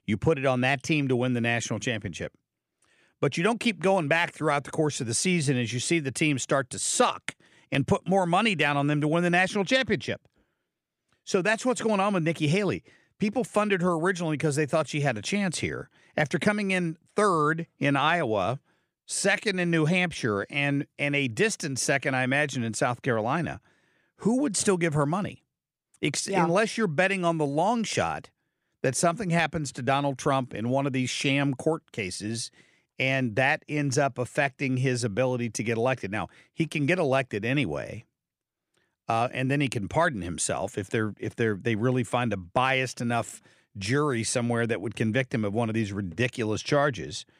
you put it on that team to win the national championship. But you don't keep going back throughout the course of the season as you see the team start to suck and put more money down on them to win the national championship. So that's what's going on with Nikki Haley. People funded her originally because they thought she had a chance here. After coming in third in Iowa, second in New Hampshire, and, and a distant second, I imagine, in South Carolina, who would still give her money? Ex- yeah. Unless you're betting on the long shot that something happens to Donald Trump in one of these sham court cases. And that ends up affecting his ability to get elected. Now, he can get elected anyway, uh, and then he can pardon himself if, they're, if they're, they really find a biased enough jury somewhere that would convict him of one of these ridiculous charges.